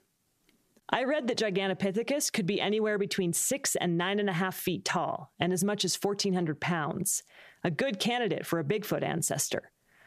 I read that Gigantopithecus could be anywhere between six and nine and a half feet tall and as much as 1,400 pounds, a good candidate for a Bigfoot ancestor.